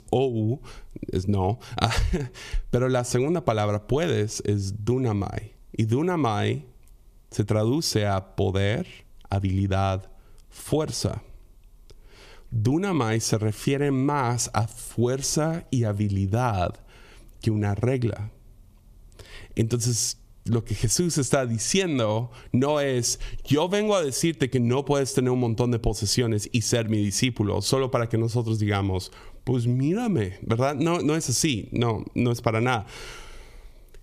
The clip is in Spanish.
ou es no, pero la segunda palabra puedes es dunamai y dunamai se traduce a poder, habilidad, fuerza. Dunamai se refiere más a fuerza y habilidad que una regla. Entonces lo que Jesús está diciendo no es, yo vengo a decirte que no puedes tener un montón de posesiones y ser mi discípulo, solo para que nosotros digamos, pues mírame, ¿verdad? No, no es así, no, no es para nada.